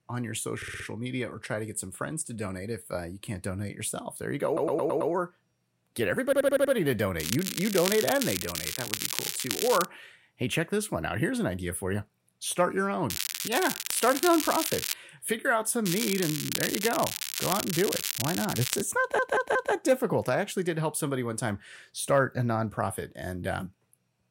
on your social media or try to get some friends to donate if uh, you can't donate yourself there you go or get everybody to donate you you donate and they donate that would be cool too or hey check this one out here's an idea for you start your own yeah, start a nonprofit. Figure out some need, and there you go. Go out and do it. Why not? It's, it's not that difficult. I actually did help somebody one time start a nonprofit, and uh,